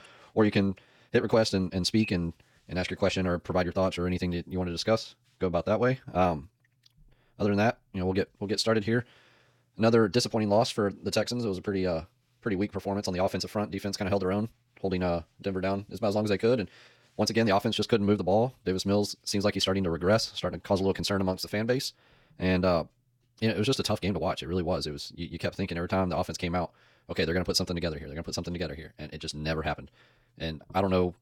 or you can Hit request and, and speak and and ask your question or provide your thoughts or anything that you want to discuss. Go about that way. Um, other than that, you know we'll get we'll get started here. Another disappointing loss for the Texans. It was a pretty uh, pretty weak performance on the offensive front. Defense kind of held their own, holding uh, Denver down as, about as long as they could. And once again, the offense just couldn't move the ball. Davis Mills seems like he's starting to regress, starting to cause a little concern amongst the fan base, and uh, you know it was just a tough game to watch. It really was. It was you. You kept thinking every time the offense came out, okay, they're going to put something together here. They're going to put something together here, and it just never happened. And I don't know